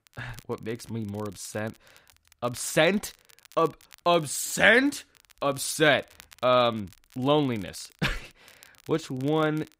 what makes me more absent? Absent, ab U- absent, upset. Um, loneliness. Which one